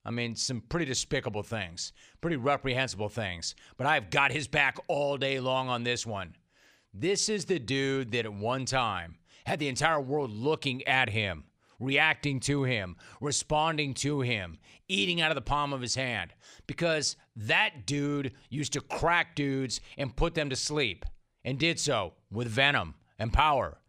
I mean, some pretty despicable things, pretty reprehensible things, but I've got his back all day long on this one. This is the dude that at one time had the entire world looking at him. Reacting to him, responding to him, eating out of the palm of his hand, because that dude used to crack dudes and put them to sleep and did so with venom and power.